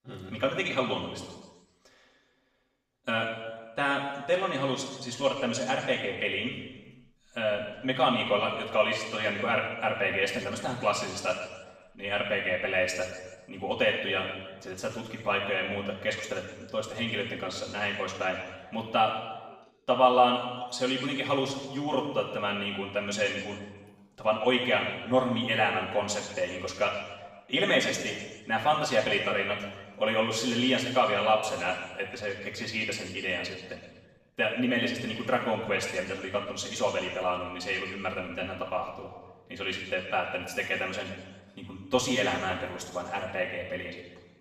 Mm-hmm. mikä on tietenkin ihan luonnollista. tämä Telloni halusi siis luoda tämmöisen RPG-peliin ö, mekaniikoilla, jotka oli siis tosiaan niin RPG-stä, tämmöistä klassisista niin RPG-peleistä niin kuin otettuja, että sä tutkit paikkoja ja muuta, keskustelet toisten henkilöiden kanssa näin poispäin, mutta tavallaan se oli kuitenkin halus juurruttaa tämän niin kuin niin kuin tavan oikean normielämän konsepteihin, koska ilmeisesti nämä fantasiapelitarinat, oli ollut sille liian sekavia lapsena, että se keksi siitä sen idean sitten. Tämä, nimellisesti niin Dragon Questia, mitä se oli katsonut se isoveli pelannut, niin se ei ollut ymmärtänyt, mitä siinä tapahtuu. Niin se oli sitten päättänyt, että se tekee tämmöisen niin elämään perustuvan RPG-pelin sitten.